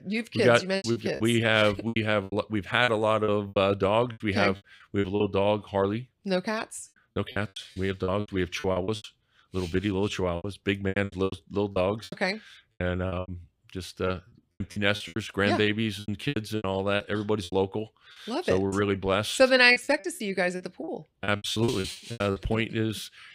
you have kids. Got, you mentioned kids. we have we have a lot. We've had a lot of uh, dogs. We okay. have we have a little dog, Harley. No cats, no cats. We have dogs, we have chihuahuas, little bitty little chihuahuas, big man, little little dogs. Okay, and um, just uh. Empty nesters, grandbabies yeah. and kids and all that. Everybody's local. Love so it. So we're really blessed. So then I expect to see you guys at the pool. Absolutely. Uh, the point is